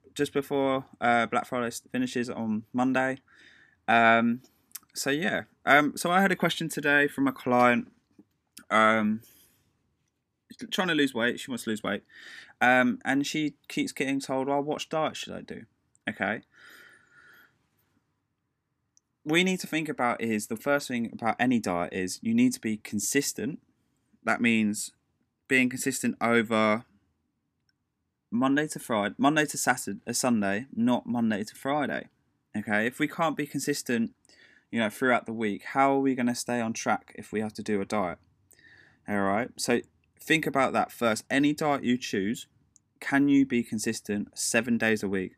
just before uh, Black Friday finishes on Monday. Um, so yeah, um, so I had a question today from a client um, Trying to lose weight, she wants to lose weight, um, and she keeps getting told, "Well, watch diet. Should I do?" Okay. We need to think about is the first thing about any diet is you need to be consistent. That means being consistent over Monday to Friday, Monday to Saturday, a Sunday, not Monday to Friday. Okay. If we can't be consistent, you know, throughout the week, how are we going to stay on track if we have to do a diet? All right. So think about that first any diet you choose can you be consistent seven days a week